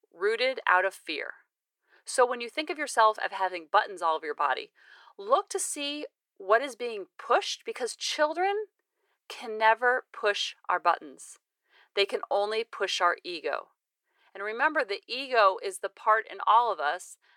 rooted out of fear. So, when you think of yourself as having buttons all over your body, look to see what is being pushed because children can never push our buttons. They can only push our ego. And remember, the ego is the part in all of us